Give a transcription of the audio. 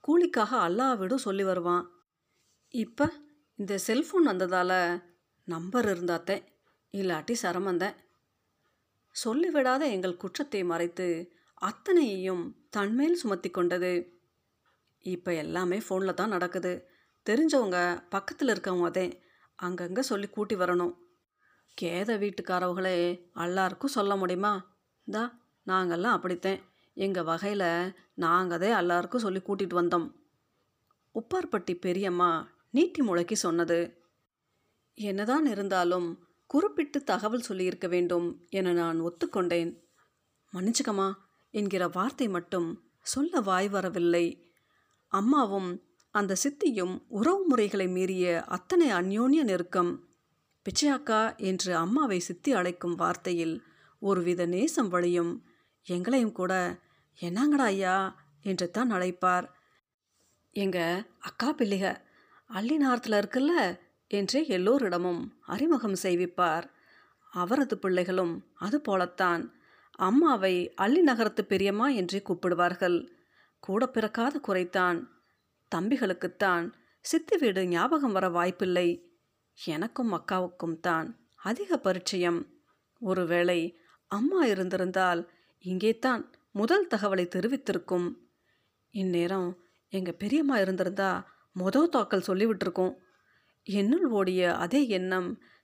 கூலிக்காக விடும் சொல்லி வருவான் இப்போ இந்த செல்ஃபோன் வந்ததால் நம்பர் இருந்தாத்தேன் இல்லாட்டி சொல்லி விடாத எங்கள் குற்றத்தை மறைத்து அத்தனையையும் தன்மேல் சுமத்தி கொண்டது இப்போ எல்லாமே ஃபோனில் தான் நடக்குது தெரிஞ்சவங்க பக்கத்தில் இருக்கவங்க அதே அங்கங்கே சொல்லி கூட்டி வரணும் கேத வீட்டுக்காரவுகளே எல்லாருக்கும் சொல்ல முடியுமா தா நாங்கள்லாம் அப்படித்தேன் எங்கள் வகையில் நாங்கள் அதே எல்லாருக்கும் சொல்லி கூட்டிகிட்டு வந்தோம் உப்பார்பட்டி பெரியம்மா நீட்டி முளைக்கு சொன்னது என்னதான் இருந்தாலும் குறிப்பிட்டு தகவல் சொல்லியிருக்க வேண்டும் என நான் ஒத்துக்கொண்டேன் மன்னிச்சிக்கம்மா என்கிற வார்த்தை மட்டும் சொல்ல வாய் வரவில்லை அம்மாவும் அந்த சித்தியும் உறவு முறைகளை மீறிய அத்தனை அந்யோன்ய நெருக்கம் பிச்சையாக்கா என்று அம்மாவை சித்தி அழைக்கும் வார்த்தையில் ஒருவித நேசம் வழியும் எங்களையும் கூட என்னங்கடா ஐயா என்று தான் அழைப்பார் எங்க அக்கா பிள்ளைக அள்ளி நேரத்துல இருக்குல்ல என்று எல்லோரிடமும் அறிமுகம் செய்விப்பார் அவரது பிள்ளைகளும் அது போலத்தான் அம்மாவை அள்ளி நகரத்து பெரியமா என்றே கூப்பிடுவார்கள் கூட பிறக்காது குறைத்தான் தம்பிகளுக்குத்தான் சித்தி வீடு ஞாபகம் வர வாய்ப்பில்லை எனக்கும் அக்காவுக்கும் தான் அதிக பரிச்சயம் ஒருவேளை அம்மா இருந்திருந்தால் இங்கே தான் முதல் தகவலை தெரிவித்திருக்கும் இந்நேரம் எங்கள் பெரியம்மா இருந்திருந்தா மொதல் தாக்கல் சொல்லிவிட்டிருக்கும் என்னுள் ஓடிய அதே எண்ணம்